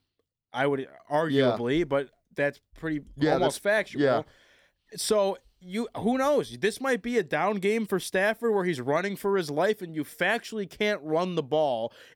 I would arguably, yeah. but that's pretty yeah, almost that's, factual. Yeah. So. You, who knows this might be a down game for stafford where he's running for his life and you factually can't run the ball